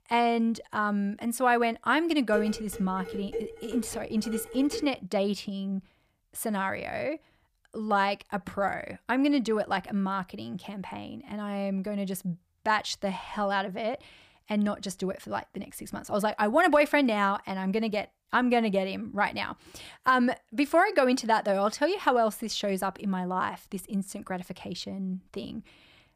And um, and so I went. I'm going to go into this marketing, in, sorry, into this internet dating scenario like a pro. I'm going to do it like a marketing campaign, and I am going to just batch the hell out of it. And not just do it for like the next six months. I was like, I want a boyfriend now, and I'm gonna get I'm gonna get him right now. Um, before I go into that, though, I'll tell you how else this shows up in my life. This instant gratification thing